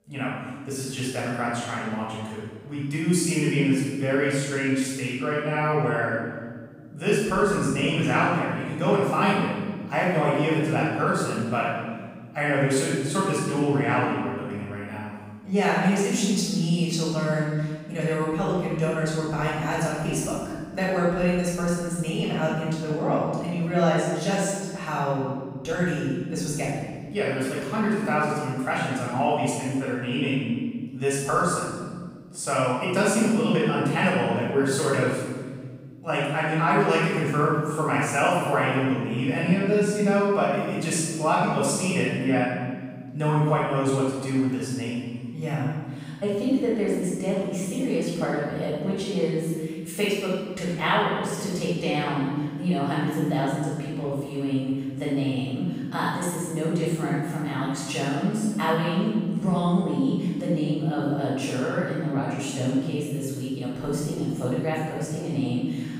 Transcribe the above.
you know, this is just Democrats trying to launch a coup. We do seem to be in this very strange state right now where, this person's name is out there you can go and find it i have no idea if it's that person but i don't know there's sort of this dual reality we're living in right now yeah i mean it was interesting to me to learn you know there were republican donors who were buying ads on facebook that were putting this person's name out into the world and you realize just how dirty this was getting yeah there's like hundreds of thousands of impressions on all of these things that are naming this person so it does seem a little bit untenable that we're sort of like, I mean, I would like to confer for myself before I even believe any of this, you know, but it, it just, a lot of people have seen it, and yet no one quite knows what to do with this name. Yeah. I think that there's this deadly serious part of it, which is Facebook. Took hours to take down, you know, hundreds and thousands of people viewing the name. Uh, this is no different from Alex Jones outing wrongly the name of a juror in the Roger Stone case this week. You know, posting a photograph, posting a name,